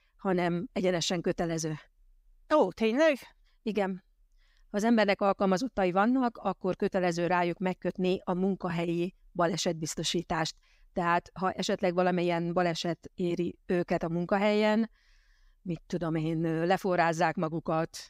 hanem egyenesen kötelező. Ó, tényleg? Igen. Ha az emberek alkalmazottai vannak, akkor kötelező rájuk megkötni a munkahelyi balesetbiztosítást tehát ha esetleg valamilyen baleset éri őket a munkahelyen, mit tudom én, leforrázzák magukat,